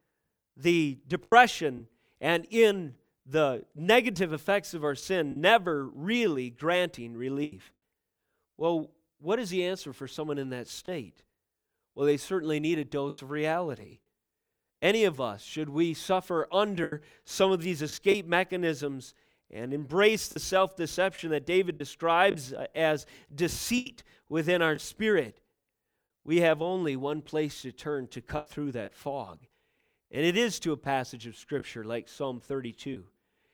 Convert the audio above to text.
the depression and in the negative effects of our sin, never really granting relief. Well, what is the answer for someone in that state? Well, they certainly need a dose of reality. Any of us, should we suffer under some of these escape mechanisms and embrace the self deception that David describes as deceit within our spirit? We have only one place to turn to cut through that fog, and it is to a passage of Scripture like Psalm 32.